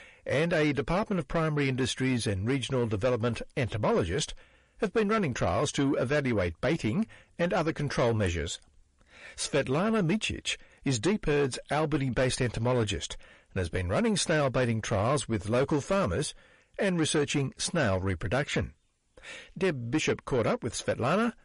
and a Department of Primary Industries and Regional Development entomologist have been running trials to evaluate baiting and other control measures. Svetlana Micic is Deep Herd's Albany-based entomologist and has been running snail baiting trials with local farmers and researching snail reproduction. Deb Bishop caught up with Svetlana,